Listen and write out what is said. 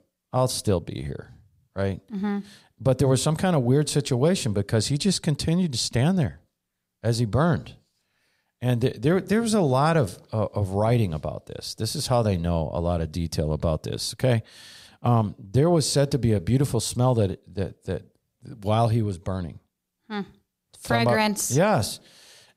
i'll still be here right mm-hmm. but there was some kind of weird situation because he just continued to stand there as he burned and there, there was a lot of uh, of writing about this. This is how they know a lot of detail about this. Okay, um, there was said to be a beautiful smell that that that, that while he was burning, huh. fragrance. About, yes,